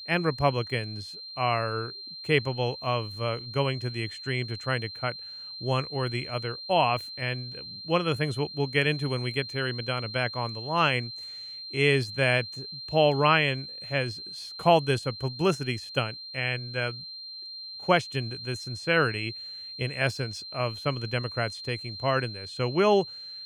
and Republicans are capable of uh, going to the extreme to trying to cut one or the other off. And one of the things we'll, we'll get into when we get Terry Madonna back on the line is that Paul Ryan has called this a publicity stunt and uh, questioned the sincerity, in essence, of some of the Democrats taking part in this. So we'll